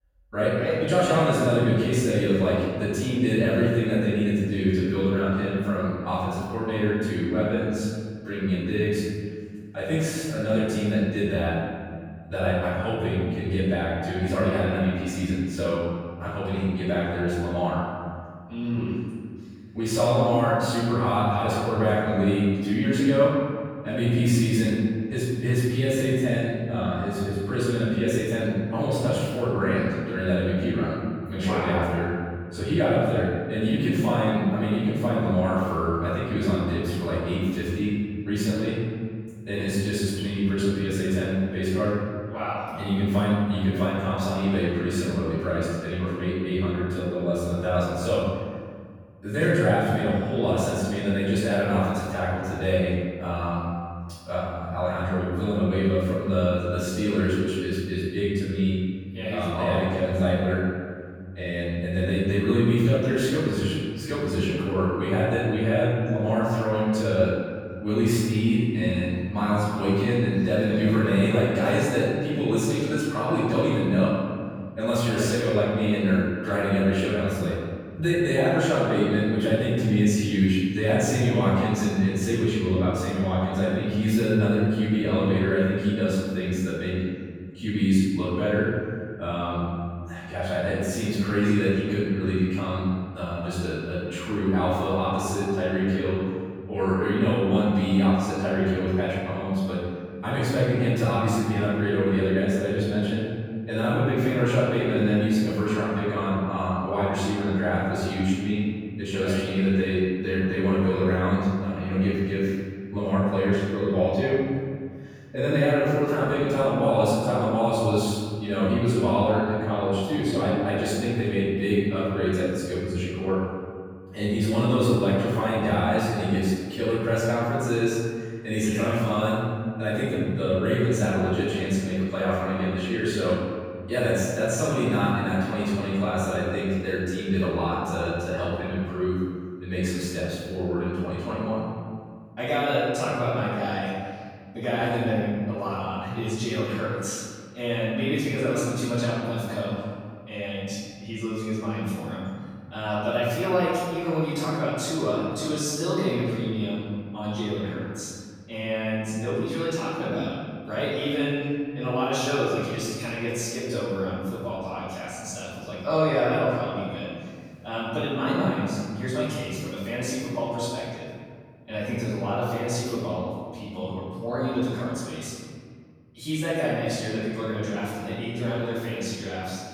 Right, right. But Josh I mean, Allen is another good case study of like the team did everything that they needed to do to build around him from offensive coordinator to weapons, bringing in digs. I think another team that did that that I, I'm hoping can get back to, and he's already had an MVP season. So I'm hoping he can get back there is Lamar. Mm. We, we saw Lamar super hot, hottest quarterback in the league two years ago mvp season his his psa 10 uh, his, his prism in a psa 10 almost touched four grand during that mvp run and shortly wow. after so he got up there and you can find i mean you can find lamar for i think he was on dibs for like 850 recently in his just his panini prism psa 10 base card wow and you can find you can find comps on ebay pretty similarly priced anywhere from 800 to a little less than a 1000 so their draft made a whole lot of sense to me and then they just add an offensive tackle today um, uh, Alejandro Villanueva from the the Steelers which is is big to me yeah he's um, a they added Kevin Zeitler and and then they they really beefed up their skill position skill position core we had that we had Lamar throwing to Willie Sneed and Miles Boykin and Devin Duvernay like guys that people listening to this probably don't even know unless you're right. a sicko like me and are grinding every showdown slate they, they add Rashad Bateman, which I think to me is huge. They add Sammy Watkins, and, and say what you will about Sammy Watkins. I think he's another QB elevator. I think he does some things that make QBs look better. Um, gosh, I, it seems crazy that he couldn't really become uh, just a, a true alpha opposite Tyreek Hill or, or you know, 1B opposite Tyreek Hill with Patrick Mahomes. But I'm expecting him to obviously be an upgrade over the other guys that I just mentioned. And then I'm a big fan of Rashad Bateman, and them using a first round pick on on a wide receiver in the draft was huge to me. It shows right. to me that they they're, they they want to build around, uh, you know, give give Lamar players to throw the ball to. And then they added a fourth round pick in Tylen Wallace, and Tylen Wallace was you know he was a baller in college too. So I I just think they made big upgrades at the skill position core. And he's one of those electrifying guys, and he gives killer press conferences, and he's a yeah. ton of fun. And I think the the Ravens have a legit chance to make a playoff run again this year. So. Yeah, that's, that's somebody not in that 2020 class that I think their team did a lot to, to help him improve and make some steps forward in 2021. I got to talk about my guy. The guy I've been betting a lot on is Jalen Hurts. And maybe it's because I listen to too much Adam Lefko and he's losing his mind for him. Uh, but I feel like even when you talk about Tua, Tua's still getting a premium on Jalen Hurts and nobody's really talking about him, right? Even. In a lot of shows, like he just kind of gets skipped over on football podcasts and stuff. Is like, oh yeah, that'll probably be good. Um, but in my mind, and here's my case from a fantasy football perspective, and I think there's a lot of fantasy football people who are pouring into the card space. He's that guy next year that people are going to draft in the eighth round of their fantasy drafts,